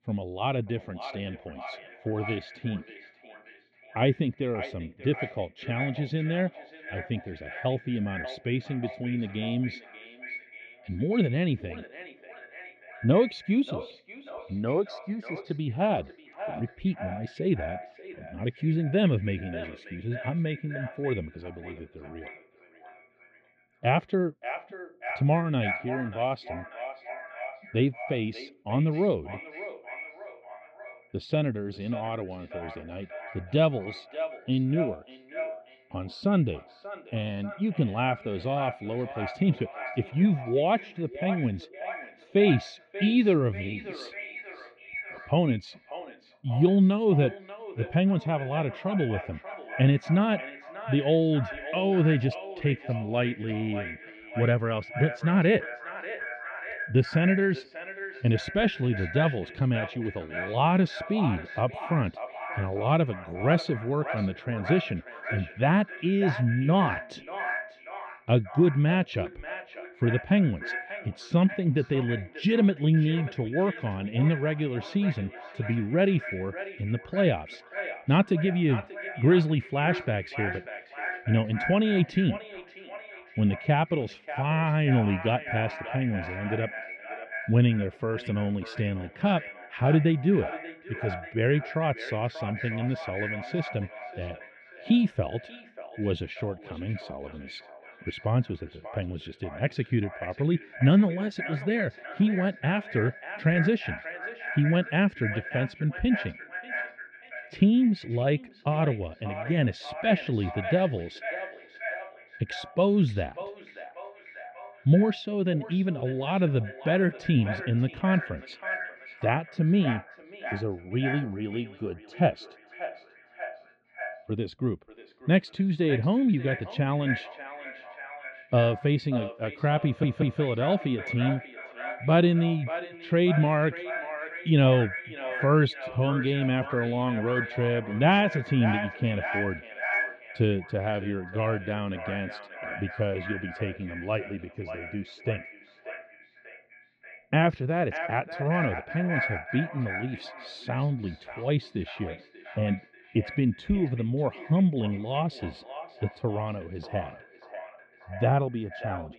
from a lot of different standpoints for this team. I think there are some difficult challenges in there. I think there's a healthy amount of spacing between the games. And more than anything, no excuses. No excuses to be had. I'll repeat when I say that I'm not accusing them of making those excuses. I'm making them for them because I believe that they're real. After Tomorrow night here in Boston, they face on the road the Senators in Ottawa on Thursday night, the Devils in Newark on Sunday. And you can laugh those off lower place teams, but if you've watched the Penguins face either of these opponents, you'll know that the Penguins have a lot of trouble with them. And it's not the old, oh, they just take them lightly and. Whatever else, that's not it. The Senators and especially the Devils come at you with a lot of speed up front and a lot of aggressive work on the transition. And that is not a good matchup for the Penguins. It's something that they legitimately need to work on in the regular season to be ready for in the playoffs. Not to give you grisly flashbacks here, but you know, in 2018, when the Capitals finally got past the Penguins, and ended up winning their first and only Stanley Cup, how did they do it? Because Barry Trotz saw something in the Sullivan system that he felt was a shortcoming. Sullivan's response was that the Penguins just didn't execute it properly. Nonetheless, it was there. He went after transitions. He went after defensemen pinching. Teams like Ottawa, and again, especially the Devils expose that more so than even a lot of the better teams in the conference that to me is a really really good test for this group next tuesday at home you got the challenge of facing a, a crappy philadelphia team but in the trademark you know first home game after a long road trip and that's a team that you can't afford to, to have your guard down against uh, because you'll be taking them lightly because they do stink. After that, it's at Toronto. The Penguins have beaten the Leafs soundly twice this year. And it's been two of the more humbling losses that Toronto has had. That'll be a